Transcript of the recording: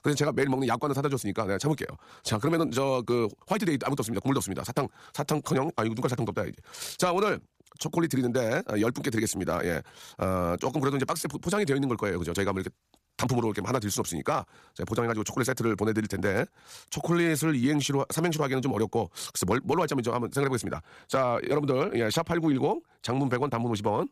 그래서 제가 매일 먹는 약관을 사다 줬으니까 내가 네, 참을게요. 자 그러면은 저그 화이트데이 아무도 것 없습니다. 국물도 없습니다. 사탕 사탕 커녕 아 이거 눈깔 사탕도 없다 이제. 자 오늘 초콜릿 드리는데 아, 열 분께 드리겠습니다. 예. 어, 조금 그래도 이제 박스에 포장이 되어 있는 걸 거예요. 그죠? 저희가 한 이렇게 단품으로 이렇게 하나 드릴 수는 없으니까 제가 포장해가지고 초콜릿 세트를 보내드릴 텐데 초콜릿을 2행시로, 3행시로 하기에는 좀 어렵고 그래서 뭘로 할지 한번 생각 해보겠습니다. 자, 여러분들, 예, 샵8910, 장문 100원, 단문 50원.